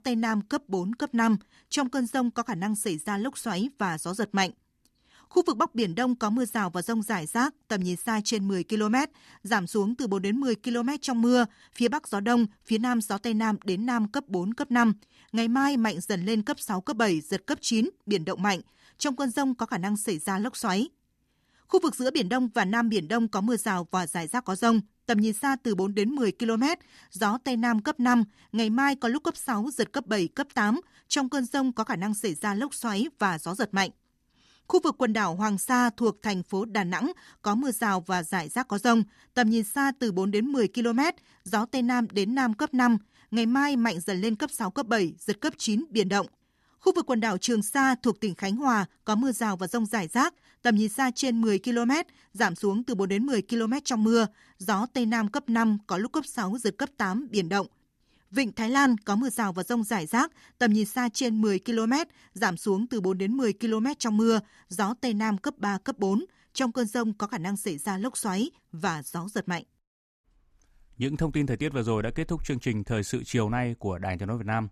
Tây Nam cấp 4, cấp 5, trong cơn rông có khả năng xảy ra lốc xoáy và gió giật mạnh. Khu vực Bắc Biển Đông có mưa rào và rông rải rác, tầm nhìn xa trên 10 km, giảm xuống từ 4 đến 10 km trong mưa, phía Bắc gió đông, phía Nam gió Tây Nam đến Nam cấp 4, cấp 5. Ngày mai mạnh dần lên cấp 6, cấp 7, giật cấp 9, biển động mạnh. Trong cơn rông có khả năng xảy ra lốc xoáy. Khu vực giữa Biển Đông và Nam Biển Đông có mưa rào và rải rác có rông, tầm nhìn xa từ 4 đến 10 km, gió Tây Nam cấp 5, ngày mai có lúc cấp 6, giật cấp 7, cấp 8, trong cơn rông có khả năng xảy ra lốc xoáy và gió giật mạnh. Khu vực quần đảo Hoàng Sa thuộc thành phố Đà Nẵng có mưa rào và rải rác có rông, tầm nhìn xa từ 4 đến 10 km, gió Tây Nam đến Nam cấp 5, ngày mai mạnh dần lên cấp 6, cấp 7, giật cấp 9, biển động. Khu vực quần đảo Trường Sa thuộc tỉnh Khánh Hòa có mưa rào và rông rải rác, tầm nhìn xa trên 10 km, giảm xuống từ 4 đến 10 km trong mưa, gió Tây Nam cấp 5, có lúc cấp 6, giật cấp 8, biển động. Vịnh Thái Lan có mưa rào và rông rải rác, tầm nhìn xa trên 10 km, giảm xuống từ 4 đến 10 km trong mưa, gió Tây Nam cấp 3, cấp 4, trong cơn rông có khả năng xảy ra lốc xoáy và gió giật mạnh. Những thông tin thời tiết vừa rồi đã kết thúc chương trình Thời sự chiều nay của Đài Tiếng Nói Việt Nam.